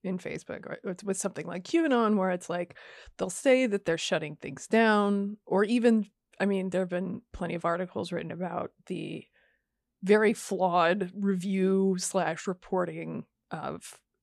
in facebook right? with, with something like qanon where it's like they'll say that they're shutting things down or even i mean there have been plenty of articles written about the very flawed review slash reporting of